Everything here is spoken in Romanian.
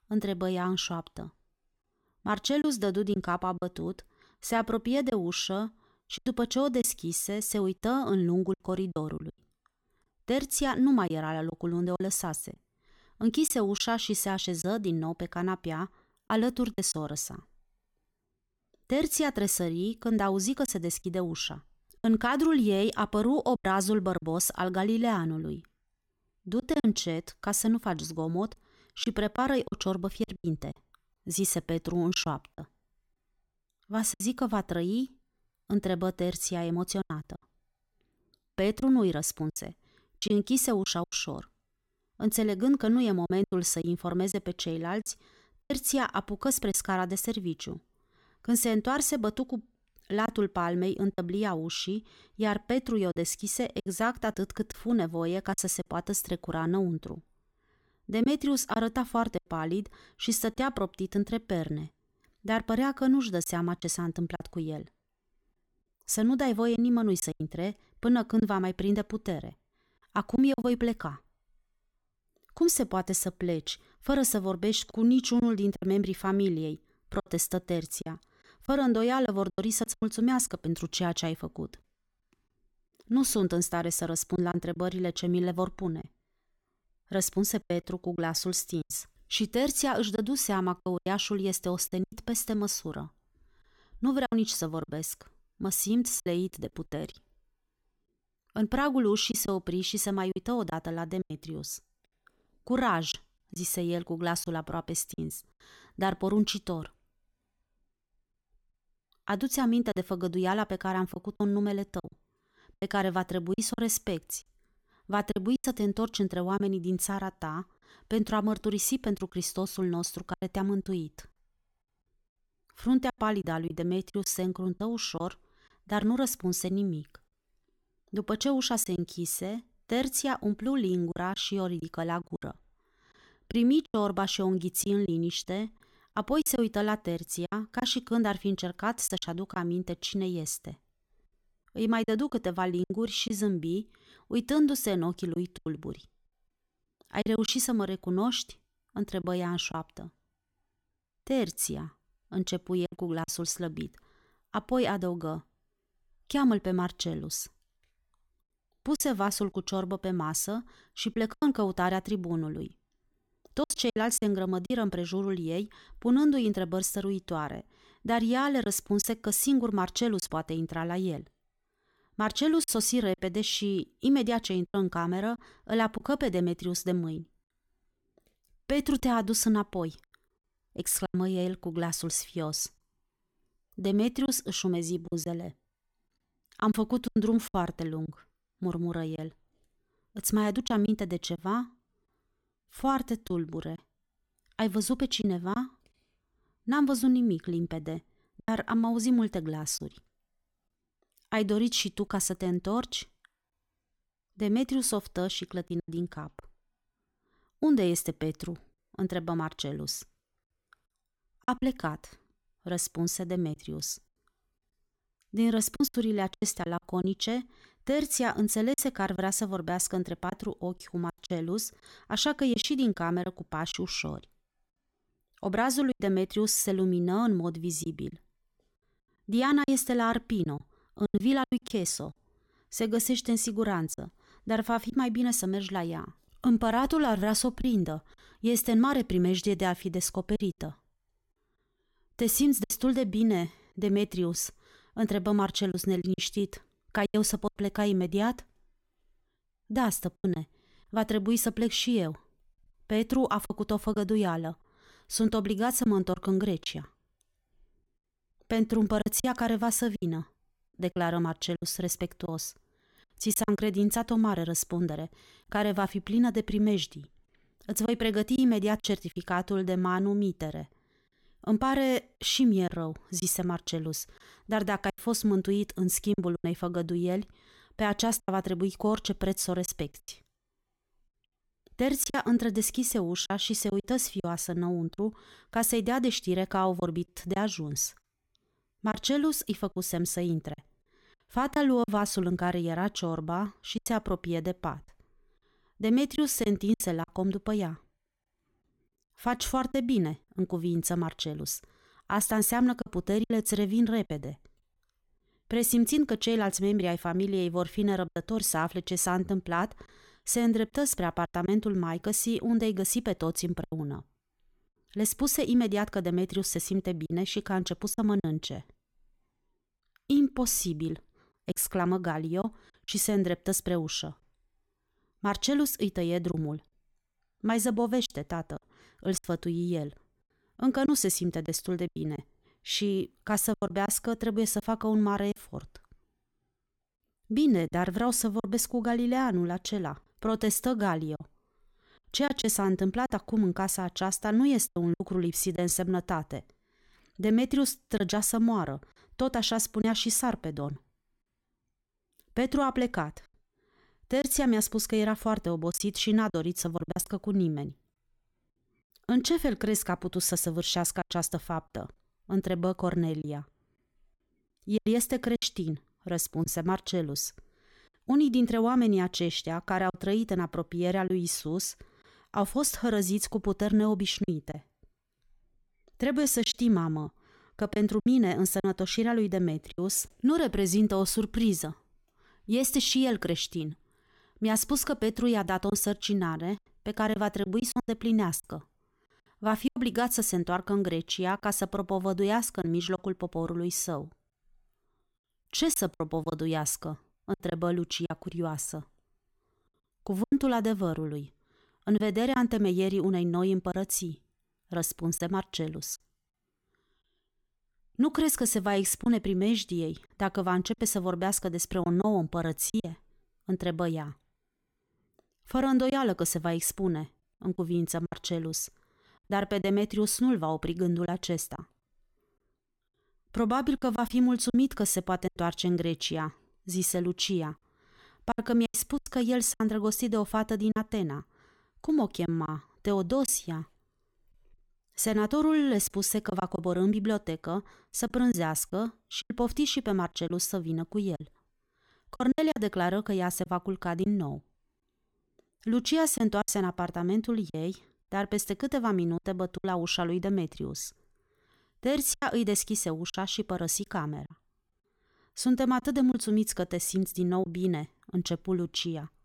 întrebă ea în șoaptă. Marcellus dădu din cap abătut, se apropie de ușă și după ce o deschise, se uită în lungul coridorului. Terția nu mai era la locul unde o lăsase. Închise ușa și se așeză din nou pe canapea alături de soră sa terția tresării când auzi că se deschide ușa. În cadrul ei apăru obrazul bărbos al Galileanului. Du-te încet ca să nu faci zgomot și prepară-i o ciorbă fierbinte, zise Petru în șoaptă. Va să zic că va trăi? întrebă terția emoționată. Petru nu-i răspunse, ci închise ușa ușor. Înțelegând că nu e momentul să-i informeze pe ceilalți, terția apucă spre scara de serviciu. Când se întoarse bătu cu latul palmei în tăblia ușii, iar Petru i-o deschise exact atât cât funevoie ca să se poată strecura înăuntru. Demetrius arăta foarte palid și stătea proptit între perne, dar părea că nu-și dă seama ce s-a întâmplat cu el. Să nu dai voie nimănui să intre până când va mai prinde putere. Acum eu voi pleca. Cum se poate să pleci fără să vorbești cu niciunul dintre membrii familiei, protestă terția, fără îndoială vor dori să-ți mulțumească pentru ceea ce ai făcut. Nu sunt în stare să răspund la întrebările ce mi le vor pune. Răspunse Petru cu glasul stins și terția își dădu seama că uriașul este ostenit peste măsură. Nu vreau nici să vorbesc, mă simt sleit de puteri. În pragul ușii se opri și se mai uită dată la Demetrius. Curaj, zise el cu glasul aproape stins, dar poruncitor. Aduți aminte de făgăduiala pe care am făcut-o în numele tău, pe care va trebui să o respecti. Va trebui să te întorci între oamenii din țara ta pentru a mărturisi pentru Hristosul nostru care te-a mântuit. Fruntea palida lui Demetriu se încruntă ușor, dar nu răspunse nimic. După ce ușa se închise, terția umplu lingura și o ridică la gură. Primi orba și o înghiți în liniște, Apoi se uită la terția, ca și când ar fi încercat să-și aducă aminte cine este. Îi mai dădu câteva linguri și zâmbi, uitându-se în ochii lui tulburi. Ai reușit să mă recunoști?" întrebă ea în șoaptă. Terția," începu el cu glasul slăbit, apoi adăugă, Cheamă-l pe Marcelus. Puse vasul cu ciorbă pe masă și plecă în căutarea tribunului. Toți ceilalți se îngrămădiră împrejurul ei, punându-i întrebări săruitoare, dar ea le răspunse că singur Marcelus poate intra la el. Marcelus sosi repede și, imediat ce intră în cameră, îl apucă pe Demetrius de mâini. Petru te-a adus înapoi!" exclamă el cu glasul sfios. Demetrius își umezi buzele. Am făcut un drum foarte lung," murmură el. Îți mai aduce aminte de ceva?" Foarte tulbure. Ai văzut pe cineva? N-am văzut nimic limpede, dar am auzit multe glasuri. Ai dorit și tu ca să te întorci? Demetrius oftă și clătină din cap. Unde este Petru? întrebă Marcelus. A plecat, răspunse Demetrius. Din răspunsurile acestea laconice, Terția înțelese că ar vrea să vorbească între patru ochi cu Marcelus, așa că ieși din cameră cu pași ușori. Obrazul lui Demetrius se lumină în mod vizibil. Diana este la Arpino, în vila lui Cheso. Se găsește în siguranță, dar va fi mai bine să mergi la ea. Împăratul ar vrea să o prindă. Este în mare primejdie de a fi descoperită. Te simți destul de bine, Demetrius, Întrebă Marcelus neliniștit. Ca eu să pot pleca imediat? Da, stăpâne, va trebui să plec și eu. Petru a făcut o făgăduială. Sunt obligat să mă întorc în Grecia. Pentru împărăția care va să vină, declară Marcelus respectuos. Ți s-a încredințat o mare răspundere, care va fi plină de primejdii. Îți voi pregăti imediat certificatul de manumitere. Îmi pare și mie rău, zise Marcelus, dar dacă ai fost mântuit în schimbul unei făgăduieli, pe aceasta va trebui cu orice preț să o respecti. Terția întredeschise ușa și se uită sfioasă înăuntru ca să-i dea de știre că au vorbit de ajuns. Marcelus îi făcu semn să intre. Fata luă vasul în care era ciorba și se apropie de pat. Demetrius se întinse la com după ea. Faci foarte bine, în cuvință Marcelus. Asta înseamnă că puterile îți revin repede. Presimțind că ceilalți membri ai familiei vor fi nerăbdători să afle ce s-a întâmplat, se îndreptă spre apartamentul Maicăsi, unde îi găsi pe toți împreună. Le spuse imediat că Demetrius se simte bine și că a început să mănânce. Imposibil! exclamă Galio și se îndreptă spre ușă. Marcelus îi tăie drumul. Mai zăbovește, tată, îl sfătui el. Încă nu se simte destul de bine și, ca să vorbească, trebuie să facă un mare efort. Bine, dar vreau să vorbesc cu Galileanul acela, protestă Galio. Ceea ce s-a întâmplat acum în casa aceasta nu este un lucru lipsit de însemnătate. Demetrius trăgea să moară, tot așa spunea și Sarpedon. Petru a plecat, Terția mi-a spus că era foarte obosit și n-a dorit să vorbească cu nimeni. În ce fel crezi că a putut să se săvârșească această faptă? întrebă Cornelia. El este creștin, răspunse Marcelus. Unii dintre oamenii aceștia care au trăit în apropierea lui Isus au fost hărăziți cu puteri neobișnuite. Trebuie să știi, mamă, că pentru mine însănătoșirea lui Demetrius nu reprezintă o surpriză. Este și el creștin, mi-a spus că Petru i-a dat o însărcinare pe care va trebui să o îndeplinească. Va fi obligat să se întoarcă în Grecia ca să propovăduiască în mijlocul poporului său. Ce să propovăduiască? întrebă Lucia curioasă. Cuvântul adevărului, în vederea întemeierii unei noi împărății, răspunse Marcelus. Nu crezi că se va expune primejdiei dacă va începe să vorbească despre o nouă împărăție? întrebă ea fără îndoială că se va expune, în cuvință Marcelus, dar pe Demetrius nu-l va opri gândul acesta. Probabil că va fi mulțumit că se poate întoarce în Grecia, zise Lucia. Parcă mi-ai spus că el s-a îndrăgostit de o fată din Atena. Cum o chema? Teodosia? Senatorul le spuse că va coborâ în bibliotecă să prânzească și îl pofti și pe Marcelus să vină cu el. Cornelia declară că ea se va culca din nou. Lucia se întoarse în apartamentul ei, dar peste câteva minute bătu la ușa lui Demetrius. Terția îi deschise ușa și părăsi camera. Suntem atât de mulțumiți că te simți din nou bine, începu Lucia.